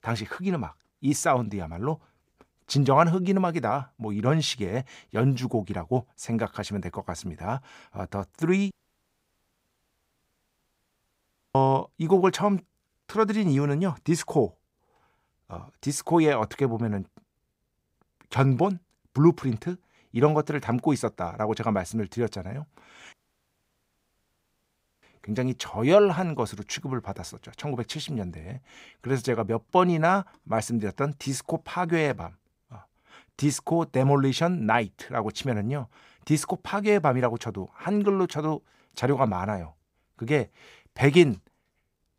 당시 흑인 음악 이 사운드야말로 진정한 흑인 음악이다. 뭐 이런 식의 연주곡이라고 생각하시면 될것 같습니다. The Three 이 곡을 처음 틀어드린 이유는요. 디스코. 어, 디스코의 어떻게 보면은 견본? 블루프린트? 이런 것들을 담고 있었다라고 제가 말씀을 드렸잖아요. 굉장히 저열한 것으로 취급을 받았었죠. 1970년대에. 그래서 제가 몇 번이나 말씀드렸던 디스코 파괴의 밤. 디스코 데몰리션 나이트라고 치면은요, 디스코 파괴의 밤이라고 쳐도, 한글로 쳐도 자료가 많아요. 그게 백인,